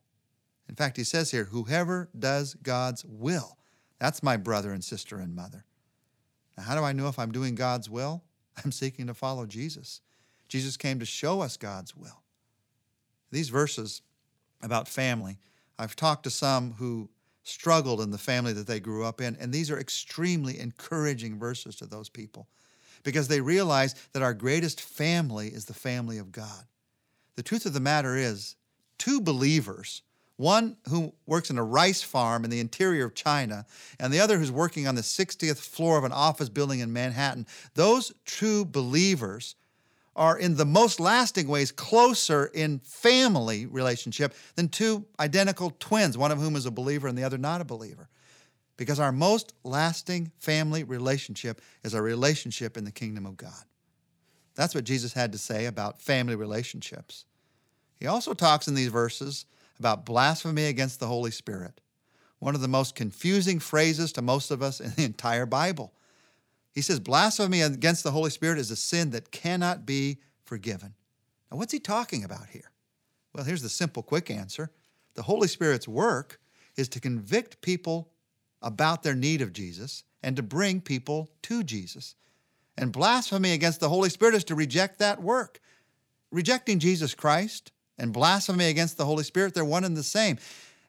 In fact, he says here, Whoever does God's will, that's my brother and sister and mother. Now, how do I know if I'm doing God's will? I'm seeking to follow Jesus. Jesus came to show us God's will. These verses about family, I've talked to some who. Struggled in the family that they grew up in. And these are extremely encouraging verses to those people because they realize that our greatest family is the family of God. The truth of the matter is, two believers, one who works in a rice farm in the interior of China, and the other who's working on the 60th floor of an office building in Manhattan, those two believers. Are in the most lasting ways closer in family relationship than two identical twins, one of whom is a believer and the other not a believer. Because our most lasting family relationship is a relationship in the kingdom of God. That's what Jesus had to say about family relationships. He also talks in these verses about blasphemy against the Holy Spirit, one of the most confusing phrases to most of us in the entire Bible. He says, blasphemy against the Holy Spirit is a sin that cannot be forgiven. Now, what's he talking about here? Well, here's the simple, quick answer the Holy Spirit's work is to convict people about their need of Jesus and to bring people to Jesus. And blasphemy against the Holy Spirit is to reject that work. Rejecting Jesus Christ and blasphemy against the Holy Spirit, they're one and the same.